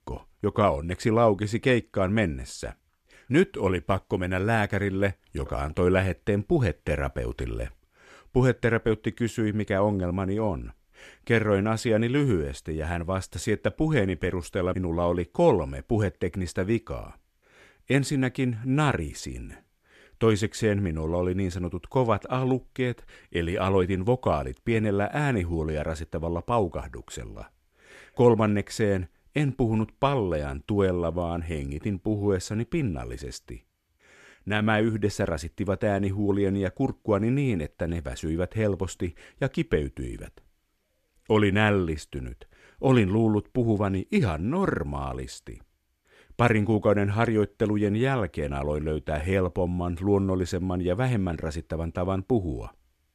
joka onneksi laukisi keikkaan mennessä. Nyt oli pakko mennä lääkärille, joka antoi lähetteen puheterapeutille. Puheterapeutti kysyi, mikä ongelmani on. Kerroin asiani lyhyesti ja hän vastasi, että puheeni perusteella minulla oli kolme puheteknistä vikaa ensinnäkin narisin. Toisekseen minulla oli niin sanotut kovat alukkeet, eli aloitin vokaalit pienellä äänihuolia rasittavalla paukahduksella. Kolmannekseen en puhunut pallean tuella, vaan hengitin puhuessani pinnallisesti. Nämä yhdessä rasittivat äänihuulieni ja kurkkuani niin, että ne väsyivät helposti ja kipeytyivät. Olin ällistynyt. Olin luullut puhuvani ihan normaalisti. Parin kuukauden harjoittelujen jälkeen aloin löytää helpomman, luonnollisemman ja vähemmän rasittavan tavan puhua.